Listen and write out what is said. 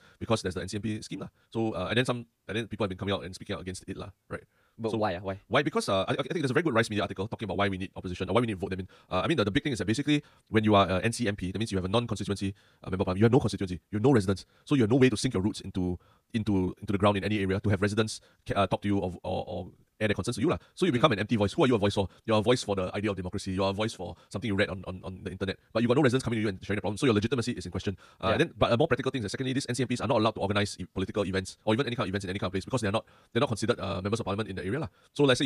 because there's the NCMP scheme, lah. So uh, and then some, and then people have been coming out and speaking out against it, lah. Right. But so, why? Yeah, why? Why? Because uh, I think okay, I think there's a very good Rice Media article talking about why we need opposition or why we need to vote them in. Uh, I mean the the big thing is that basically. When you are a NCMP, that means you have a non-constituency member parliament, you have no constituency, you have no residents, so you have no way to sink your roots into into into the ground in any area to have residents uh, talk to you of or, or, or air their concerns to you. La. So you become mm. an empty voice. Who are you a voice for? You are a voice for the idea of democracy. you are a voice for something you read on on on the internet. But you got no residents coming to you and sharing the problem, so your legitimacy is in question. Yeah. Uh, and then, but a more practical things. Secondly, these NCMPs are not allowed to organise e- political events or even any kind of events in any kind of place because they are not they're not considered uh, members of parliament in the area, lah. So let's say